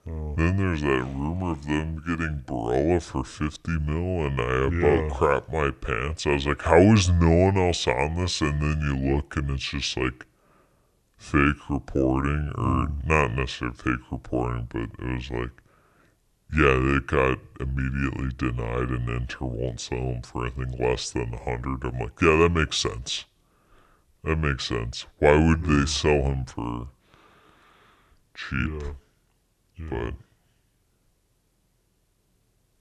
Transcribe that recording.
Then there's that rumor of them getting Barella for 50 mil, and I about yeah. crap my pants. I was like, how is no one else on this? And then you look, and it's just like fake reporting, or mm. not necessarily fake reporting, but it was like, yeah, they got immediately denied, and Inter won't sell him for anything less than 100. I'm like, yeah, that makes sense. That makes sense. Why would yeah. they sell him for –